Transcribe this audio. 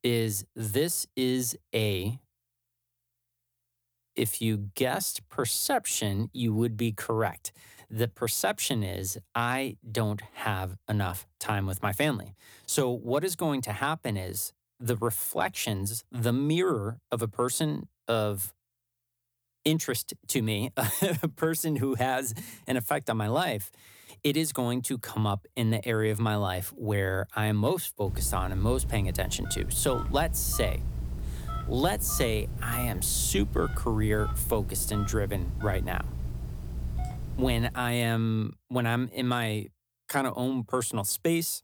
is this is a, if you guessed perception, you would be correct. The perception is, I don't have enough time with my family. So, what is going to happen is the reflections, the mirror of a person of interest to me a person who has an effect on my life it is going to come up in the area of my life where i am most focused on and most paying attention to so let's say let's say i am super career focused and driven right now when i am when i'm in my kind of own personal space